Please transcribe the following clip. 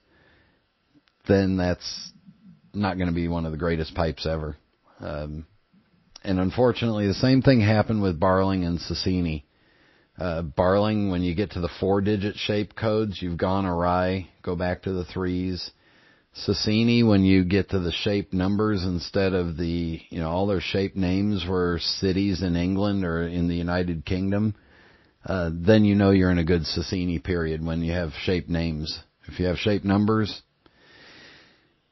then that's not going to be one of the greatest pipes ever. Um and unfortunately, the same thing happened with Barling and Sassini. Uh, Barling, when you get to the four digit shape codes, you've gone awry. Go back to the threes. Sassini, when you get to the shape numbers instead of the, you know, all their shape names were cities in England or in the United Kingdom, uh, then you know you're in a good Sassini period when you have shape names. If you have shape numbers,